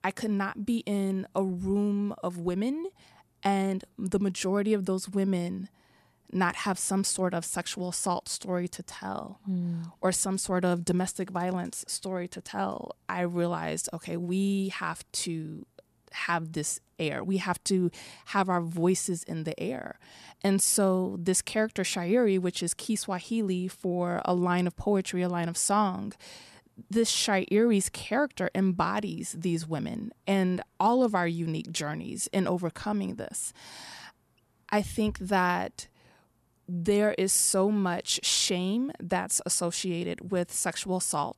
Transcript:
I could not be in a room of women and the majority of those women not have some sort of sexual assault story to tell mm. or some sort of domestic violence story to tell, I realized okay, we have to. Have this air. We have to have our voices in the air. And so, this character Shairi, which is Kiswahili Swahili for a line of poetry, a line of song, this Shairi's character embodies these women and all of our unique journeys in overcoming this. I think that. There is so much shame that's associated with sexual